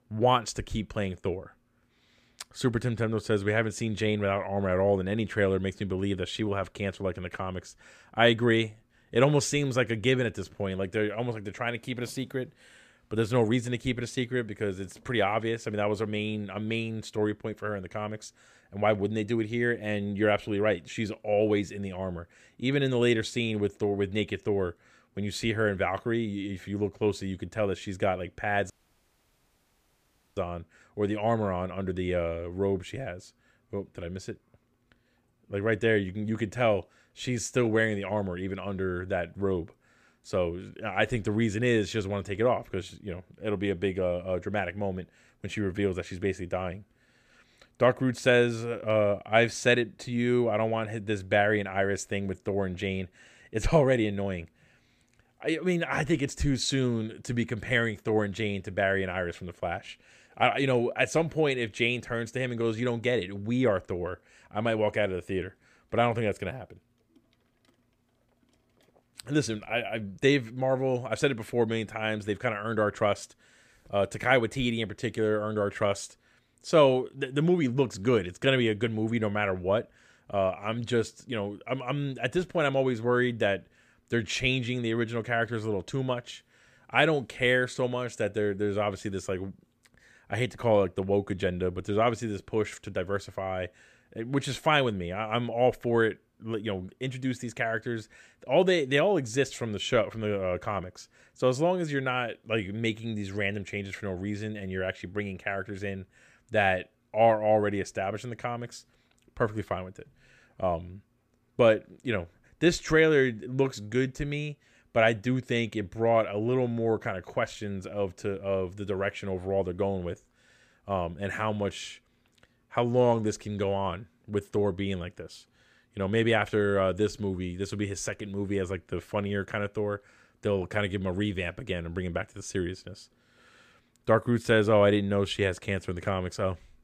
Wants to keep playing Thor. Super Tim Tendo says we haven't seen Jane without armor at all in any trailer. It makes me believe that she will have cancer, like in the comics. I agree. It almost seems like a given at this point. Like they're almost like they're trying to keep it a secret, but there's no reason to keep it a secret because it's pretty obvious. I mean, that was a main a main story point for her in the comics. And why wouldn't they do it here? And you're absolutely right. She's always in the armor, even in the later scene with Thor, with naked Thor. When you see her in Valkyrie, if you look closely, you can tell that she's got like pads on or the armor on under the uh, robe she has. Oh, did I miss it? Like right there, you can, you can tell she's still wearing the armor even under that robe. So I think the reason is she doesn't want to take it off because, you know, it'll be a big uh, a dramatic moment when she reveals that she's basically dying. Dark Root says, uh, I've said it to you. I don't want hit this Barry and Iris thing with Thor and Jane. It's already annoying i mean i think it's too soon to be comparing thor and jane to barry and iris from the flash I, you know at some point if jane turns to him and goes you don't get it we are thor i might walk out of the theater but i don't think that's going to happen listen I, I dave marvel i've said it before many times they've kind of earned our trust uh, Takai tedi in particular earned our trust so th- the movie looks good it's going to be a good movie no matter what uh, i'm just you know I'm, I'm at this point i'm always worried that they're changing the original characters a little too much. I don't care so much that There's obviously this like, I hate to call it like the woke agenda, but there's obviously this push to diversify, which is fine with me. I'm all for it. You know, introduce these characters. All they they all exist from the show, from the uh, comics. So as long as you're not like making these random changes for no reason, and you're actually bringing characters in that are already established in the comics, perfectly fine with it. Um, but you know this trailer looks good to me but i do think it brought a little more kind of questions of to of the direction overall they're going with um, and how much how long this can go on with thor being like this you know maybe after uh, this movie this will be his second movie as like the funnier kind of thor they'll kind of give him a revamp again and bring him back to the seriousness dark roots says oh i didn't know she has cancer in the comics oh